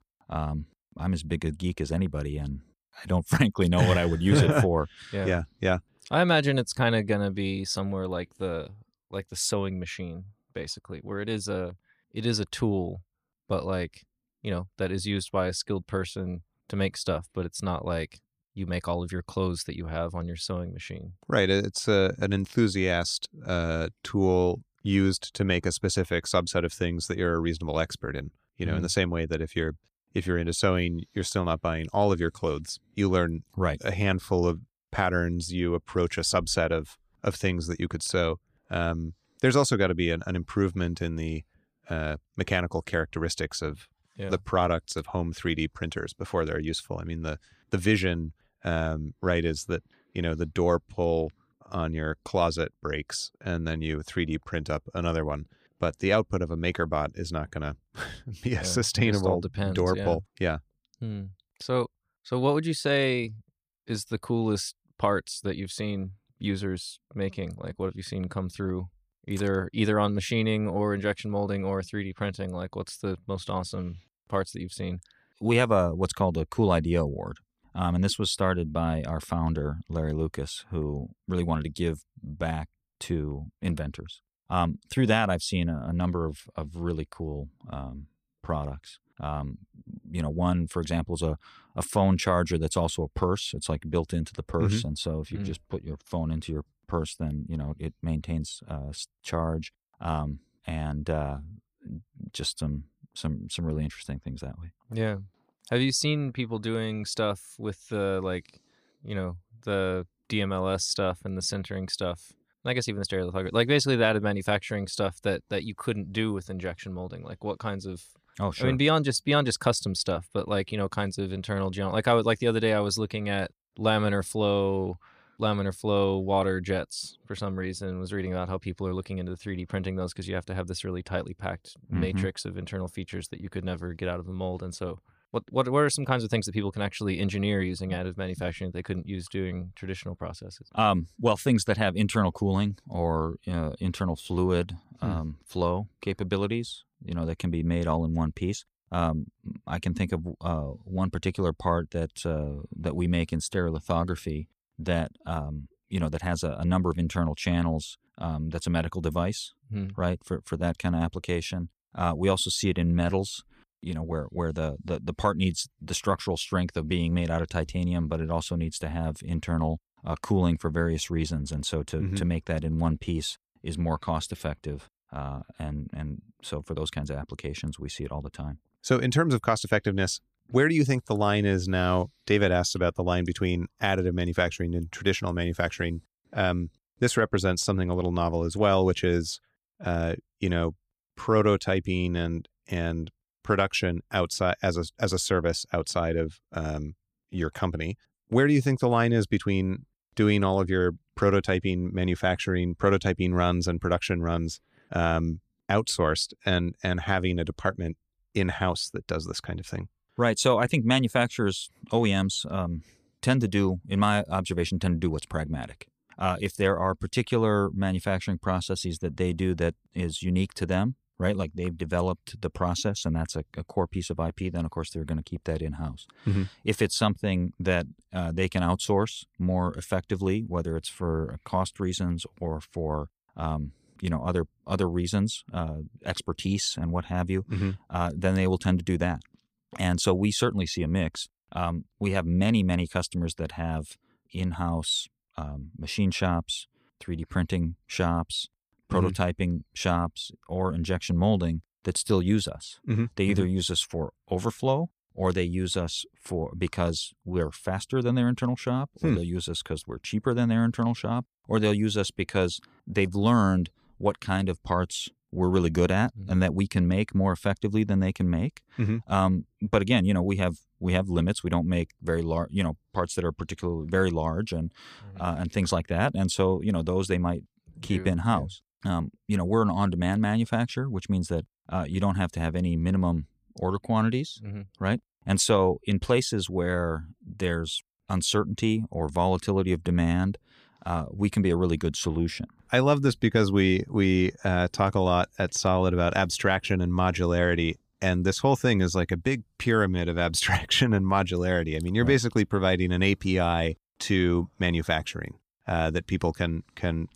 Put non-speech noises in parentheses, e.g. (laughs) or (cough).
home. Um I'm as big a geek as anybody and I don't frankly know what I would use it for. (laughs) yeah. yeah. Yeah. I imagine it's kind of going to be somewhere like the like the sewing machine basically. Where it is a it is a tool but like, you know, that is used by a skilled person to make stuff, but it's not like you make all of your clothes that you have on your sewing machine. Right, it's a an enthusiast uh tool used to make a specific subset of things that you're a reasonable expert in, you know, mm-hmm. in the same way that if you're if you're into sewing, you're still not buying all of your clothes. You learn right. a handful of patterns. You approach a subset of, of things that you could sew. Um, there's also got to be an, an improvement in the uh, mechanical characteristics of yeah. the products of home 3D printers before they're useful. I mean, the the vision um, right is that you know the door pull on your closet breaks, and then you 3D print up another one but the output of a makerbot is not going (laughs) to be a yeah, sustainable dorpel yeah, yeah. Hmm. so so what would you say is the coolest parts that you've seen users making like what have you seen come through either either on machining or injection molding or 3D printing like what's the most awesome parts that you've seen we have a what's called a cool idea award um, and this was started by our founder Larry Lucas who really wanted to give back to inventors um, through that, I've seen a, a number of, of really cool um, products. Um, you know, one for example is a, a phone charger that's also a purse. It's like built into the purse, mm-hmm. and so if you mm-hmm. just put your phone into your purse, then you know it maintains uh, charge. Um, and uh, just some some some really interesting things that way. Yeah. Have you seen people doing stuff with the like, you know, the DMLS stuff and the centering stuff? i guess even the stereolithography, like basically that added manufacturing stuff that that you couldn't do with injection molding like what kinds of oh sure. i mean beyond just beyond just custom stuff but like you know kinds of internal junk like, like the other day i was looking at laminar flow laminar flow water jets for some reason was reading about how people are looking into the 3d printing those because you have to have this really tightly packed mm-hmm. matrix of internal features that you could never get out of the mold and so what, what, what are some kinds of things that people can actually engineer using additive manufacturing that they couldn't use doing traditional processes? Um, well, things that have internal cooling or uh, internal fluid mm. um, flow capabilities, you know, that can be made all in one piece. Um, I can think of uh, one particular part that, uh, that we make in stereolithography that, um, you know, that has a, a number of internal channels. Um, that's a medical device, mm. right, for, for that kind of application. Uh, we also see it in metals, you know where where the, the the part needs the structural strength of being made out of titanium, but it also needs to have internal uh, cooling for various reasons, and so to mm-hmm. to make that in one piece is more cost effective. Uh, and and so for those kinds of applications, we see it all the time. So in terms of cost effectiveness, where do you think the line is now? David asked about the line between additive manufacturing and traditional manufacturing. Um, this represents something a little novel as well, which is uh, you know prototyping and and Production outside as a as a service outside of um, your company. Where do you think the line is between doing all of your prototyping, manufacturing, prototyping runs and production runs um, outsourced, and and having a department in house that does this kind of thing? Right. So I think manufacturers OEMs um, tend to do, in my observation, tend to do what's pragmatic. Uh, if there are particular manufacturing processes that they do that is unique to them. Right? Like they've developed the process and that's a, a core piece of IP, then of course they're going to keep that in-house. Mm-hmm. If it's something that uh, they can outsource more effectively, whether it's for cost reasons or for um, you know other other reasons, uh, expertise and what have you, mm-hmm. uh, then they will tend to do that. And so we certainly see a mix. Um, we have many, many customers that have in-house um, machine shops, 3 d printing shops, Prototyping mm-hmm. shops or injection molding that still use us. Mm-hmm. They either mm-hmm. use us for overflow, or they use us for, because we're faster than their internal shop, hmm. or they'll use us because we're cheaper than their internal shop, or they'll use us because they've learned what kind of parts we're really good at mm-hmm. and that we can make more effectively than they can make. Mm-hmm. Um, but again, you know, we have, we have limits. We don't make very large, you know, parts that are particularly very large and, mm-hmm. uh, and things like that. And so, you know, those they might keep yeah. in house. Yeah. Um, you know we're an on-demand manufacturer, which means that uh, you don't have to have any minimum order quantities, mm-hmm. right? And so, in places where there's uncertainty or volatility of demand, uh, we can be a really good solution. I love this because we we uh, talk a lot at Solid about abstraction and modularity, and this whole thing is like a big pyramid of abstraction and modularity. I mean, you're right. basically providing an API to manufacturing uh, that people can can